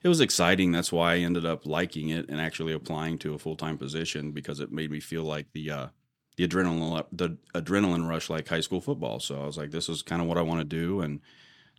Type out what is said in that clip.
it was exciting. That's why I ended up liking it and actually applying to a full time position because it made me feel like the, uh, the adrenaline, the adrenaline rush, like high school football. So I was like, "This is kind of what I want to do." And